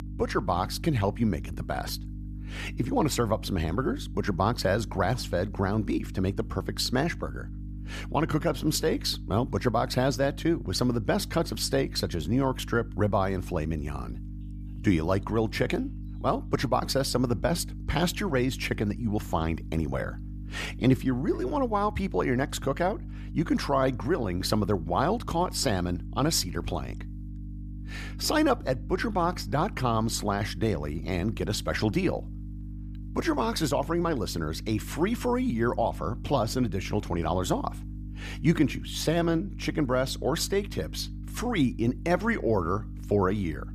Butcher Box can help you make it the best. If you want to serve up some hamburgers, ButcherBox has grass-fed ground beef to make the perfect smash burger. Want to cook up some steaks? Well, ButcherBox has that too, with some of the best cuts of steak such as New York strip, ribeye, and filet mignon. Do you like grilled chicken? Well, Butcher Box has some of the best pasture-raised chicken that you will find anywhere. And if you really want to wow people at your next cookout, you can try grilling some of their wild-caught salmon on a cedar plank. Sign up at butcherbox.com/daily and get a special deal. ButcherBox is offering my listeners a free for a year offer plus an additional $20 off. You can choose salmon, chicken breasts, or steak tips free in every order for a year.